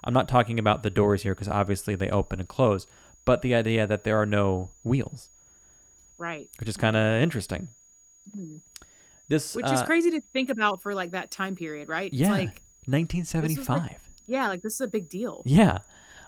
i'm not talking about the doors here because obviously they open and close but the idea that there are no wheels right which is kind of interesting mm-hmm. this which uh, is crazy to think about for like that time period right it's yeah like 1975 like, yeah like this is a big deal yeah um, in